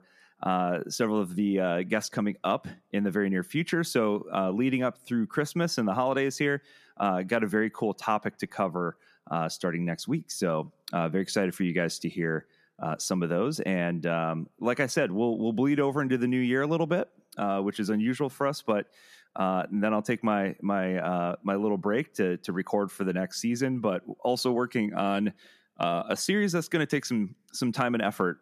several of the uh, guests coming up in the very near future. So uh, leading up through Christmas and the holidays here, I uh, got a very cool topic to cover uh, starting next week. So uh, very excited for you guys to hear uh, some of those. And um, like I said, we'll, we'll bleed over into the new year a little bit, uh, which is unusual for us, but, uh, and then i 'll take my my uh, my little break to, to record for the next season, but also working on uh, a series that 's going to take some some time and effort